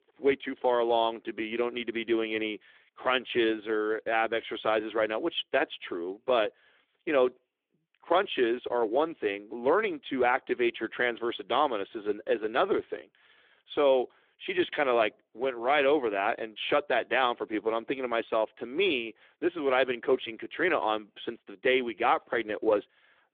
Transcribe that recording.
way too far along to be you don't need to be doing any crunches or ab exercises right now which that's true but you know crunches are one thing learning to activate your transverse abdominis is an, is another thing so she just kind of like went right over that and shut that down for people and I'm thinking to myself to me this is what I've been coaching Katrina on since the day we got pregnant was